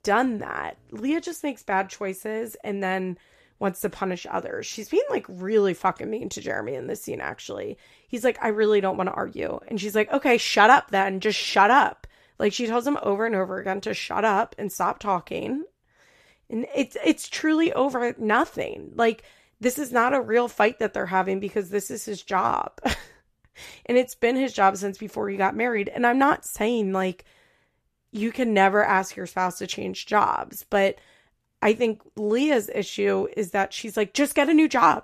done that. Leah just makes bad choices and then wants to punish others. She's being like really fucking mean to Jeremy in this scene, actually. He's like, I really don't want to argue. And she's like, okay, shut up then. Just shut up like she tells him over and over again to shut up and stop talking and it's it's truly over nothing like this is not a real fight that they're having because this is his job and it's been his job since before he got married and I'm not saying like you can never ask your spouse to change jobs but I think Leah's issue is that she's like just get a new